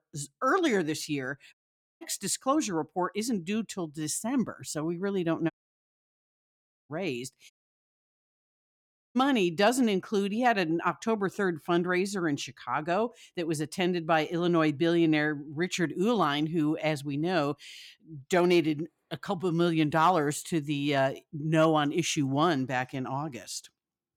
Earlier this year, next disclosure report isn't due till December, so we really don't know raised. money doesn't include he had an October third fundraiser in Chicago that was attended by Illinois billionaire Richard Uhlein, who, as we know, donated a couple of million dollars to the uh, No on Issue One back in August.